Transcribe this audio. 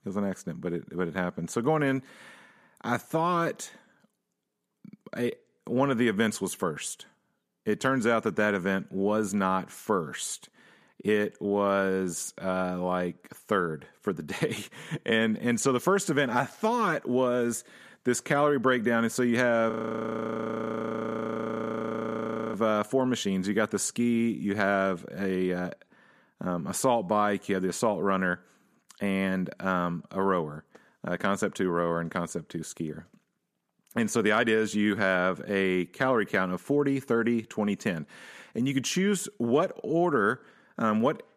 It was an accident, but it but it happened. So going in, I thought I, one of the events was first. It turns out that that event was not first. It was uh, like third for the day, and and so the first event I thought was this calorie breakdown. And so you have uh, four machines. You got the ski. You have a uh, um, assault bike. You have the assault runner, and um, a rower. Uh, concept 2 rower and concept 2 skier. And so the idea is you have a calorie count of 40, 30, 20, 10, and you could choose what order, um, what